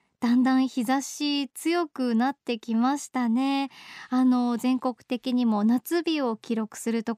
だんだん日差し強くなってきましたねあの全国的にも夏日を記録すると